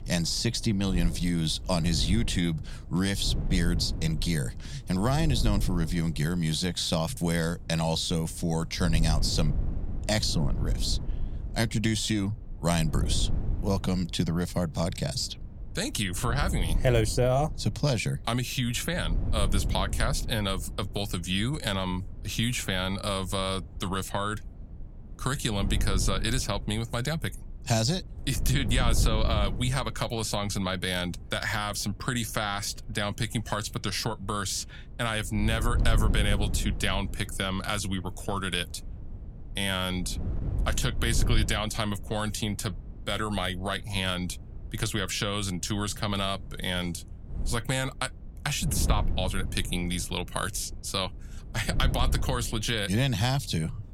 and 60 million views on his youtube riff's beards and gear and ryan is known for reviewing gear music software and also for churning out some excellent riffs i introduce you ryan bruce welcome to the riff hard podcast thank you for having me hello sir it's a pleasure i'm a huge fan of this podcast and of, of both of you and i'm a huge fan of uh, the riff hard Curriculum because uh, it has helped me with my downpicking. Has it? Dude, yeah. So uh we have a couple of songs in my band that have some pretty fast downpicking parts, but they're short bursts. And I have never, ever been able to downpick them as we recorded it. And I took basically the downtime of quarantine to better my right hand because we have shows and tours coming up. And it's was like, man, I, I should stop alternate picking these little parts. So I, I bought the course legit. You didn't have to.